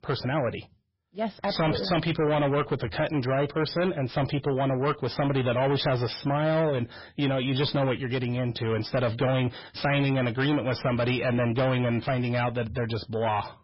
personality. Yes, absolutely. Some some people want to work with a cut and dry person, and some people want to work with somebody that always has a smile, and you know you just know what you're getting into instead of going signing an agreement with somebody and then going and finding out that they're just blah.